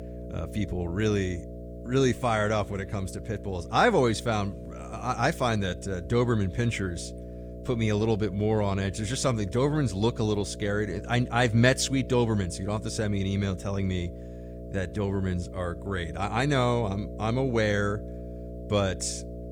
uh, people really really fired off when it comes to pit bulls. I've always found I, I find that uh, Doberman pinchers Put me a little bit more on edge. There's just something Dobermans look a little scary. I I've met sweet Dobermans. So you don't have to send me an email telling me that Dobermans are great. I, I know. I'm I'm aware, but